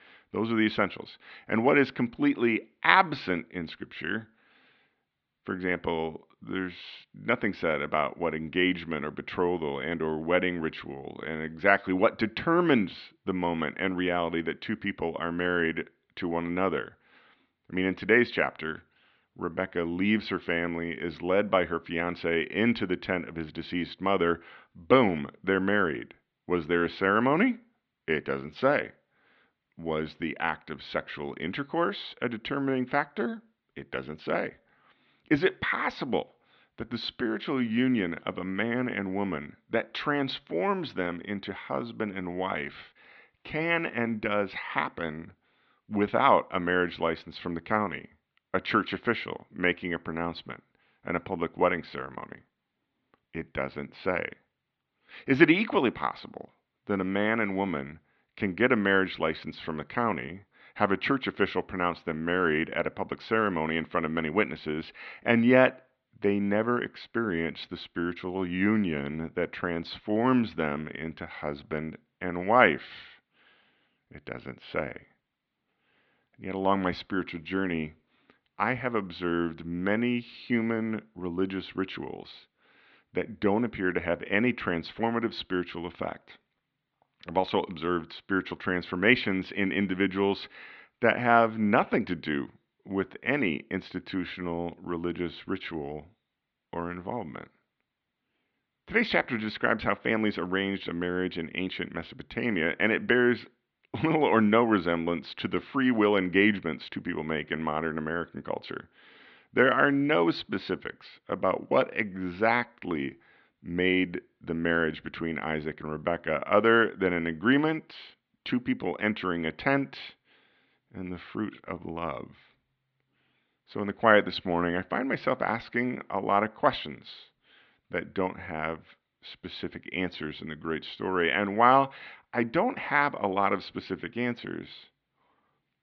those are the essentials and what is completely absent in scripture for example there's nothing said about what engagement or betrothal and or wedding ritual and exactly what determines the moment and reality that two people are married to one another i mean in today's chapter Rebecca leaves her family, is led by her fiancé into the tent of his deceased mother. Boom, they're married. Was there a ceremony? It doesn't say. Was the act of sexual intercourse a determining factor? It doesn't say. Is it possible that the spiritual union of a man and woman that transforms them into husband and wife can and does happen without a marriage license from the county? A church official making a pronouncement and a public wedding ceremony? It doesn't say. Is it equally possible that a man and woman can get a marriage license from a county, have a church official pronounce them married at a public ceremony in front of many witnesses, and yet they never experience the spiritual union that transforms them into husband and wife? It doesn't say. And yet along my spiritual journey, I have observed many human religious rituals that don't appear to have any transformative spiritual effect. I've also observed spiritual transformations in individuals that have nothing to do with any institutional religious ritual or involvement. Today's chapter describes how families arranged a marriage in ancient Mesopotamia, and it bears Little or no resemblance to the free will engagements two people make in modern American culture. There are no specifics about what exactly made the marriage between Isaac and Rebecca, other than an agreement, two people entering a tent, and the fruit of love. So, in the quiet this morning, I find myself asking a lot of questions that don't have Specific answers in the great story. And while I don't have a lot of specific answers,